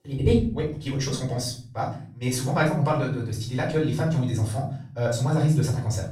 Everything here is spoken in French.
les bébés. Oui, et puis autre chose qu'on ne pense pas, mais souvent, par exemple, on parle de, de, de cette idée-là que les femmes qui ont eu des enfants euh, sont moins à risque de certains cancers.